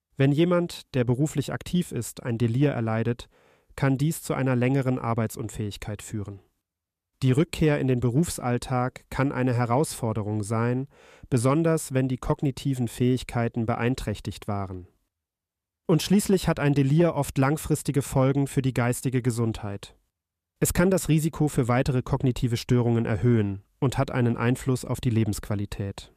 Wenn jemand, der beruflich aktiv ist, ein Delir erleidet, kann dies zu einer längeren Arbeitsunfähigkeit führen. Die Rückkehr in den Berufsalltag kann eine Herausforderung sein, besonders wenn die kognitiven Fähigkeiten beeinträchtigt waren. Und schließlich hat ein Delir oft langfristige Folgen für die geistige Gesundheit. Es kann das Risiko für weitere kognitive Störungen erhöhen und hat einen Einfluss auf die Lebensqualität.